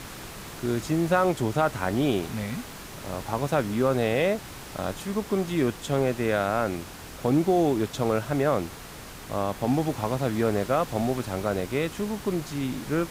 그 진상 조사단이 네. 아, 과거사 위원회에 아, 출국 금지 요청에 대한 권고 요청을 하면 아, 어, 법무부 과거사위원회가 법무부 장관에게 출국금지를